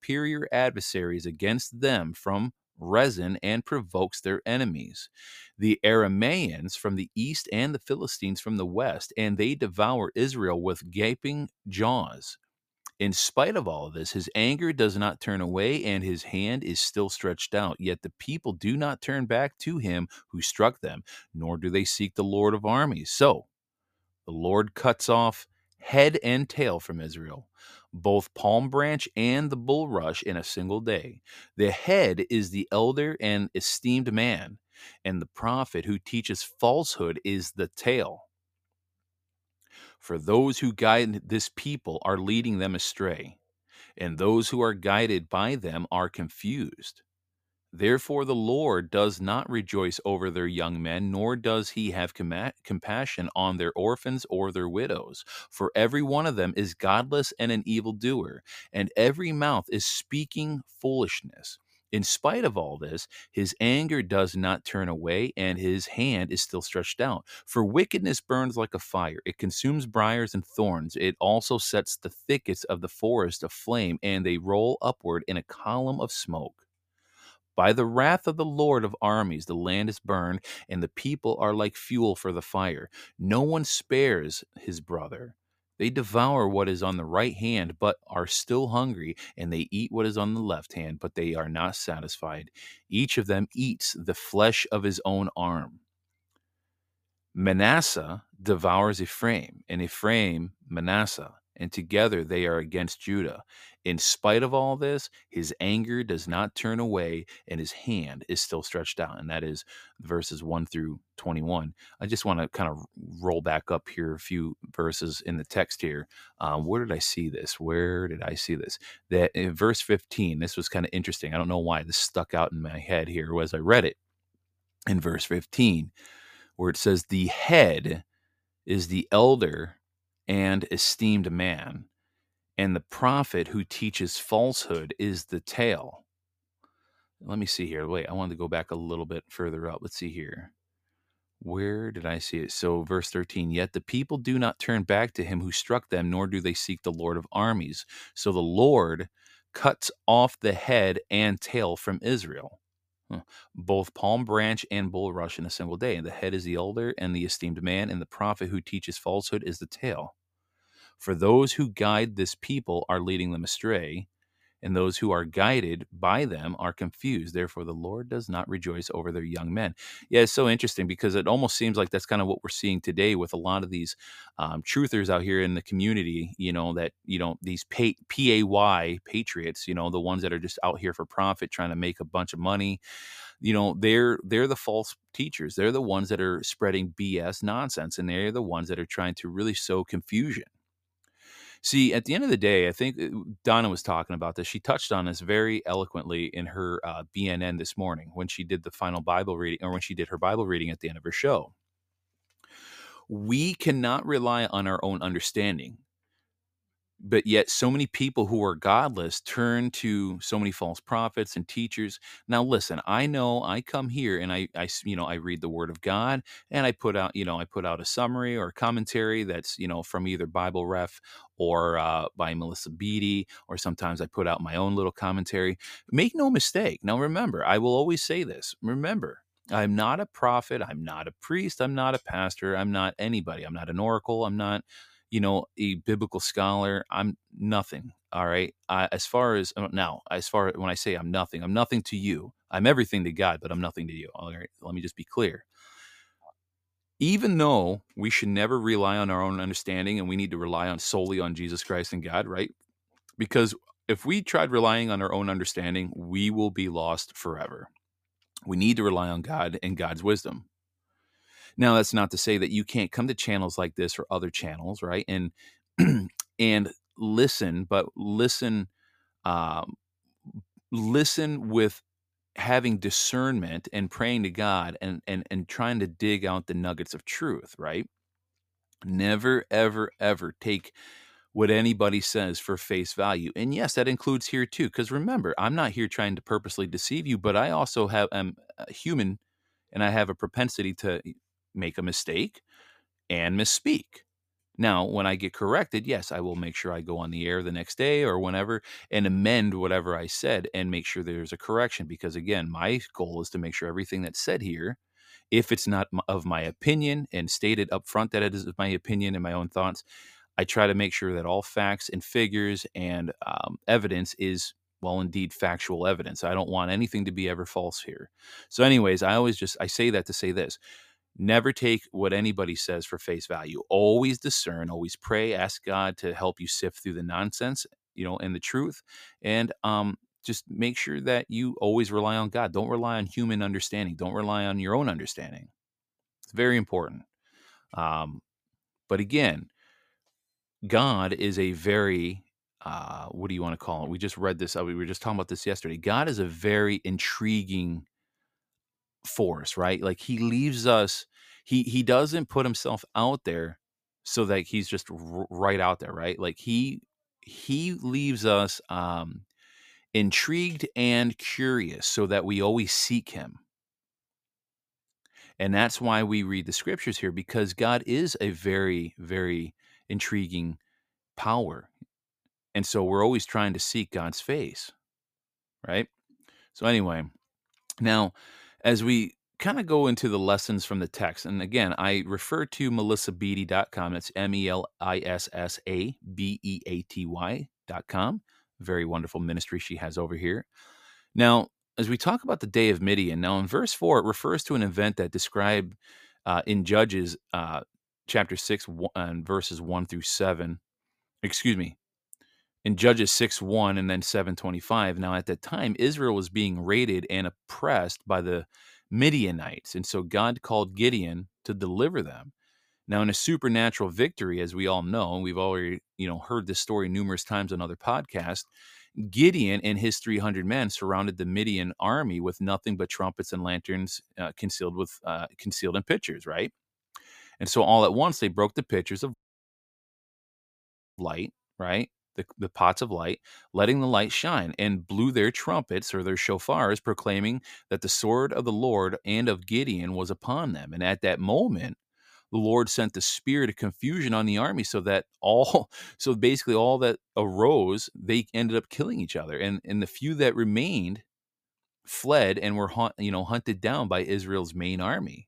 adversaries against them from resin, and provokes their enemies, the Arameans from the east and the Philistines from the west, and they devour Israel with gaping jaws. In spite of all of this, his anger does not turn away, and his hand is still stretched out. Yet the people do not turn back to him who struck them, nor do they seek the Lord of armies. So the Lord cuts off head and tail from Israel, both palm branch and the bulrush, in a single day. The head is the elder and esteemed man, and the prophet who teaches falsehood is the tail. For those who guide this people are leading them astray, and those who are guided by them are confused. Therefore, the Lord does not rejoice over their young men, nor does he have compassion on their orphans or their widows, for every one of them is godless and an evildoer, and every mouth is speaking foolishness. In spite of all this, his anger does not turn away, and his hand is still stretched out. For wickedness burns like a fire, it consumes briars and thorns. It also sets the thickets of the forest aflame, and they roll upward in a column of smoke. By the wrath of the Lord of armies, the land is burned, and the people are like fuel for the fire. No one spares his brother. They devour what is on the right hand, but are still hungry, and they eat what is on the left hand, but they are not satisfied. Each of them eats the flesh of his own arm. Manasseh devours Ephraim, and Ephraim, Manasseh and together they are against judah in spite of all this his anger does not turn away and his hand is still stretched out and that is verses 1 through 21 i just want to kind of roll back up here a few verses in the text here um, where did i see this where did i see this that in verse 15 this was kind of interesting i don't know why this stuck out in my head here as i read it in verse 15 where it says the head is the elder and esteemed man, and the prophet who teaches falsehood is the tail. Let me see here. Wait, I wanted to go back a little bit further up. Let's see here. Where did I see it? So, verse 13: Yet the people do not turn back to him who struck them, nor do they seek the Lord of armies. So the Lord cuts off the head and tail from Israel. Both palm branch and bulrush in a single day. And the head is the elder and the esteemed man, and the prophet who teaches falsehood is the tail. For those who guide this people are leading them astray. And those who are guided by them are confused. Therefore, the Lord does not rejoice over their young men. Yeah, it's so interesting because it almost seems like that's kind of what we're seeing today with a lot of these um, truthers out here in the community. You know that you know these P A Y patriots. You know the ones that are just out here for profit, trying to make a bunch of money. You know they're they're the false teachers. They're the ones that are spreading BS nonsense, and they're the ones that are trying to really sow confusion. See, at the end of the day, I think Donna was talking about this. She touched on this very eloquently in her uh, BNN this morning when she did the final Bible reading, or when she did her Bible reading at the end of her show. We cannot rely on our own understanding. But yet, so many people who are godless turn to so many false prophets and teachers. Now, listen. I know. I come here, and I, I, you know, I read the Word of God, and I put out, you know, I put out a summary or a commentary that's, you know, from either Bible Ref or uh, by Melissa Beatty, or sometimes I put out my own little commentary. Make no mistake. Now, remember, I will always say this. Remember, I'm not a prophet. I'm not a priest. I'm not a pastor. I'm not anybody. I'm not an oracle. I'm not you know a biblical scholar i'm nothing all right I, as far as now as far as when i say i'm nothing i'm nothing to you i'm everything to god but i'm nothing to you all right let me just be clear even though we should never rely on our own understanding and we need to rely on solely on jesus christ and god right because if we tried relying on our own understanding we will be lost forever we need to rely on god and god's wisdom now that's not to say that you can't come to channels like this or other channels, right? And and listen, but listen uh, listen with having discernment and praying to God and, and and trying to dig out the nuggets of truth, right? Never ever ever take what anybody says for face value. And yes, that includes here too cuz remember, I'm not here trying to purposely deceive you, but I also have am human and I have a propensity to make a mistake and misspeak now when i get corrected yes i will make sure i go on the air the next day or whenever and amend whatever i said and make sure there's a correction because again my goal is to make sure everything that's said here if it's not of my opinion and stated up front that it is of my opinion and my own thoughts i try to make sure that all facts and figures and um, evidence is well indeed factual evidence i don't want anything to be ever false here so anyways i always just i say that to say this Never take what anybody says for face value. Always discern. Always pray. Ask God to help you sift through the nonsense, you know, and the truth. And um, just make sure that you always rely on God. Don't rely on human understanding. Don't rely on your own understanding. It's very important. Um, but again, God is a very—what uh, do you want to call it? We just read this. We were just talking about this yesterday. God is a very intriguing force, right? Like he leaves us he he doesn't put himself out there so that he's just r- right out there, right? Like he he leaves us um intrigued and curious so that we always seek him. And that's why we read the scriptures here because God is a very very intriguing power. And so we're always trying to seek God's face, right? So anyway, now as we kind of go into the lessons from the text and again i refer to melissabeady.com it's m-e-l-i-s-s-a-b-e-a-t-y.com very wonderful ministry she has over here now as we talk about the day of midian now in verse 4 it refers to an event that described uh, in judges uh, chapter 6 1 w- verses 1 through 7 excuse me in Judges six one and then seven twenty five. Now at that time Israel was being raided and oppressed by the Midianites, and so God called Gideon to deliver them. Now in a supernatural victory, as we all know, we've already you know heard this story numerous times on other podcasts. Gideon and his three hundred men surrounded the Midian army with nothing but trumpets and lanterns uh, concealed with uh, concealed in pitchers, right? And so all at once they broke the pitchers of light, right? The, the pots of light, letting the light shine, and blew their trumpets or their shofars, proclaiming that the sword of the Lord and of Gideon was upon them. And at that moment, the Lord sent the spirit of confusion on the army, so that all, so basically all that arose, they ended up killing each other. And and the few that remained fled and were haunt, you know hunted down by Israel's main army.